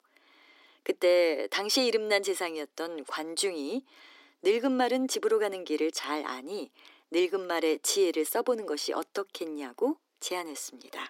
그때 당시 이름난 재상이었던 관중이 늙은 말은 집으로 가는 길을 잘 아니 늙은 말의 지혜를 써보는 것이 어떻겠냐고 제안했습니다.